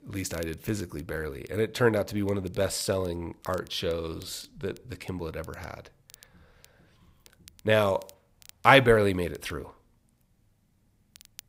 at least I did physically barely. And it turned out to be one of the best selling art shows that the Kimball had ever had. Now, I barely made it through.